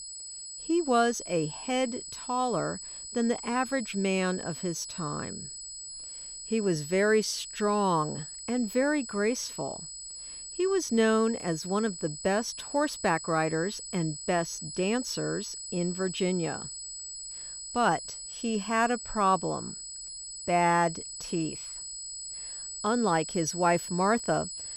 He was a head taller than the average man of his time. He was very strong and very graceful; he was known as one of the best horseback riders and best dancers in Virginia. But he had a problem-bad teeth. Unlike his wife Martha,